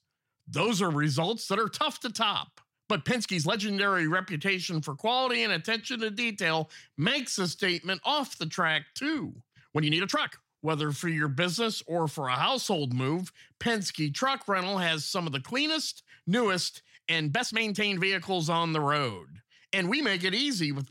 Those are results that are tough to top. But Penske's legendary reputation for quality and attention to detail makes a statement off the track, too. When you need a truck, whether for your business or for a household move, Penske Truck Rental has some of the cleanest, newest, and best maintained vehicles on the road. And we make it easy with